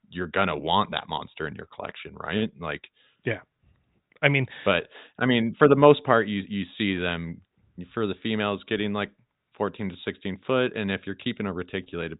you're going to want that monster in your collection. Right. Like, yeah, I mean, but I mean, for the most part you, you see them for the females getting like 14 to 16 foot. And if you're keeping a